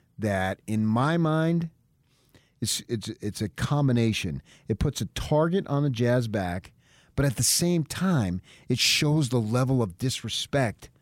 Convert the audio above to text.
that, in my mind, it's, it's, it's a combination. It puts a target on the Jazz back, but at the same time, it shows the level of disrespect